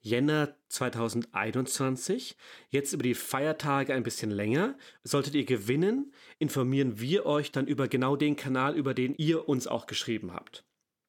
Jänner 2021. Jetzt über die Feiertage ein bisschen länger. Solltet ihr gewinnen, informieren wir euch dann über genau den Kanal, über den ihr uns auch geschrieben habt.